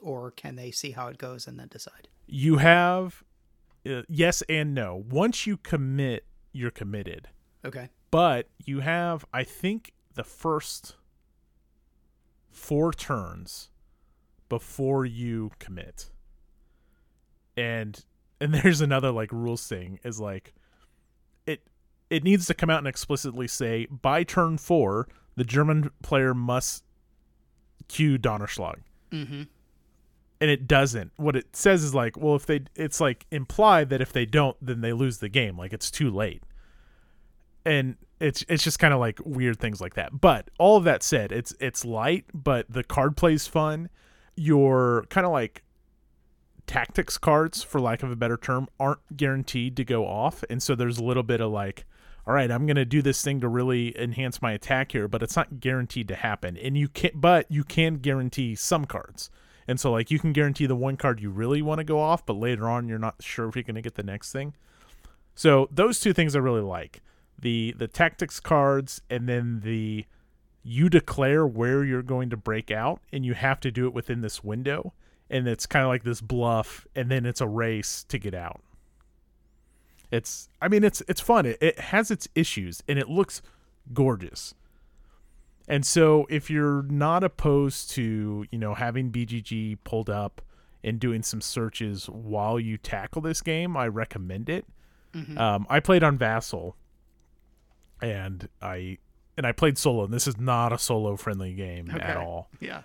or can they see how it goes and then decide? You have uh, yes and no. Once you commit, you're committed. Okay. But you have. I think the first. Four turns before you commit, and and there's another like rule thing is like it it needs to come out and explicitly say by turn four the German player must cue Donnerschlag, mm-hmm. and it doesn't. What it says is like, well, if they it's like implied that if they don't, then they lose the game. Like it's too late. And it's it's just kind of like weird things like that. But all of that said, it's it's light, but the card plays fun. Your kind of like tactics cards for lack of a better term aren't guaranteed to go off. And so there's a little bit of like, all right, I'm gonna do this thing to really enhance my attack here, but it's not guaranteed to happen. And you can, but you can guarantee some cards. And so like you can guarantee the one card you really want to go off, but later on, you're not sure if you're gonna get the next thing. So those two things I really like. The, the tactics cards and then the you declare where you're going to break out and you have to do it within this window and it's kind of like this bluff and then it's a race to get out it's i mean it's it's fun it, it has its issues and it looks gorgeous and so if you're not opposed to you know having bgg pulled up and doing some searches while you tackle this game i recommend it mm-hmm. um, i played on vassal and i and i played solo and this is not a solo friendly game okay. at all.